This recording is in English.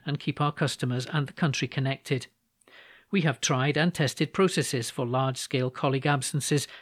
and keep our customers and the country connected. We have tried and tested processes for large scale colleague absences